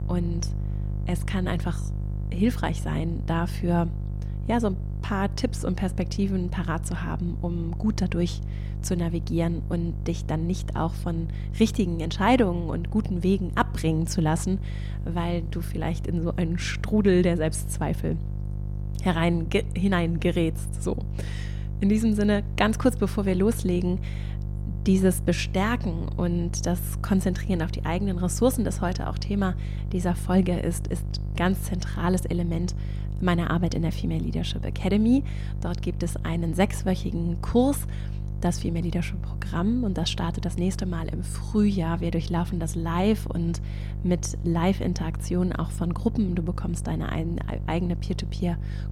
Und es kann einfach hilfreich sein, dafür ja, so ein paar Tipps und Perspektiven parat zu haben, um gut dadurch zu navigieren und dich dann nicht auch von richtigen Entscheidungen und guten Wegen abbringen zu lassen, weil du vielleicht in so einen Strudel der Selbstzweifel ge, hineingerätst. So. In diesem Sinne, ganz kurz bevor wir loslegen. Dieses Bestärken und das Konzentrieren auf die eigenen Ressourcen, das heute auch Thema dieser Folge ist, ist ganz zentrales Element meiner Arbeit in der Female Leadership Academy. Dort gibt es einen sechswöchigen Kurs, das Female Leadership Programm, und das startet das nächste Mal im Frühjahr. Wir durchlaufen das live und mit Live-Interaktionen auch von Gruppen. Du bekommst deine eigene